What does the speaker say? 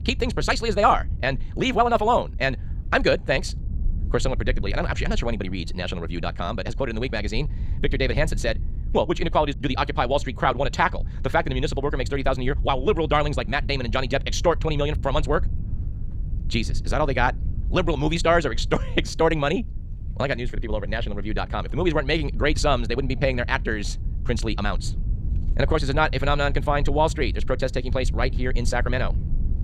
Keep things precisely as they are and leave well enough alone. And I'm good, thanks. Of course, somewhat predictably, and I don't, actually, I'm not sure why anybody reads nationalreview.com, but as quoted in The Week magazine, Victor David Hanson said, Well, which inequalities do the Occupy Wall Street crowd want to tackle? The fact that a municipal worker makes 30000 a year while liberal darlings like Matt Damon and Johnny Depp extort $20 million for a month's work? Jesus, is that all they got? Liberal movie stars are extorting money? Well, I got news for the people over at nationalreview.com. If the movies weren't making great sums, they wouldn't be paying their actors princely amounts. And of course, this is not a phenomenon confined to Wall Street. There's protests taking place right here in Sacramento.